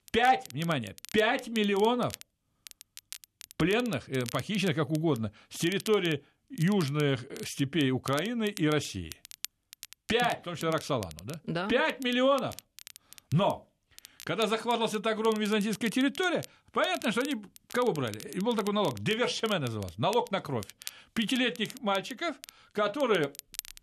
5, внимание, 5 миллионов пленных, похищенных, как угодно, с территории южных степей Украины и России. 5, в том числе Роксолану, да? да? 5 миллионов, но когда захватывалась эта огромная византийская территория, понятно, что они... Кого брали? И был такой налог Девершемен назывался. Налог на кровь. Пятилетних мальчиков, которые